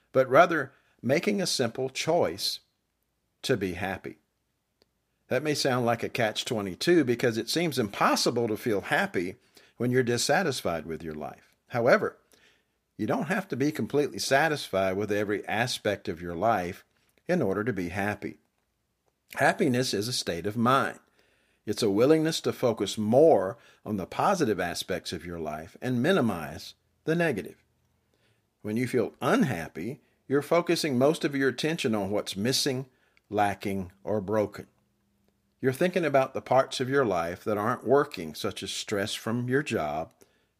but rather making a simple choice to be happy. That may sound like a catch-22 because it seems impossible to feel happy when you're dissatisfied with your life. However, you don't have to be completely satisfied with every aspect of your life in order to be happy. Happiness is a state of mind, it's a willingness to focus more on the positive aspects of your life and minimize the negative. When you feel unhappy, you're focusing most of your attention on what's missing, lacking, or broken. You're thinking about the parts of your life that aren't working, such as stress from your job,